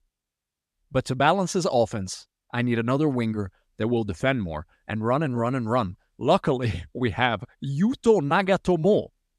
But to balance his offense, I need another winger that will defend more and run and run and run. Luckily, we have Yuto Nagatomo